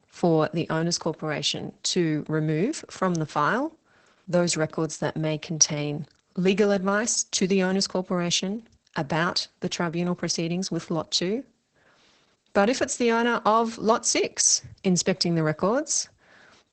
for the owner's corporation to remove from the file those records that may contain legal advice to the owner's corporation about the tribunal proceedings with Lot 2. But if it's the owner of Lot 6 inspecting the records,